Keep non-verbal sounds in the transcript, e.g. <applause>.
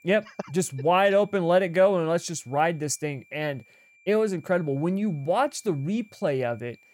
yep <laughs> just wide open let it go and let's just ride this thing and it was incredible when you watch the replay of it